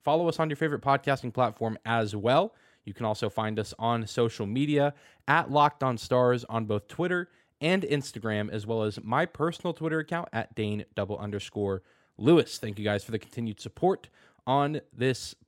follow us on your favorite podcasting platform as well. You can also find us on social media at Locked on Stars on both Twitter and and Instagram, as well as my personal Twitter account at Dane double underscore Lewis. Thank you guys for the continued support on this